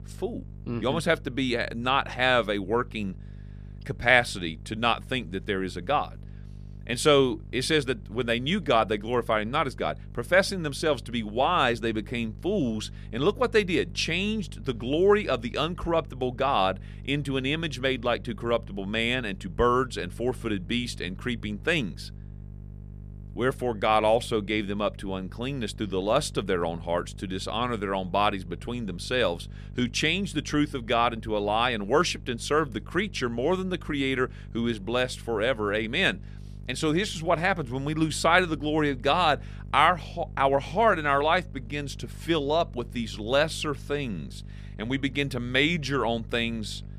fool mm-hmm. you almost have to be not have a working capacity to not think that there is a god and so it says that when they knew God, they glorified Him not as God. Professing themselves to be wise, they became fools. And look what they did changed the glory of the uncorruptible God into an image made like to corruptible man and to birds and four footed beasts and creeping things. Wherefore God also gave them up to uncleanness through the lust of their own hearts to dishonor their own bodies between themselves, who changed the truth of God into a lie and worshipped and served the creature more than the Creator, who is blessed forever. Amen. And so this is what happens when we lose sight of the glory of God, our our heart and our life begins to fill up with these lesser things, and we begin to major on things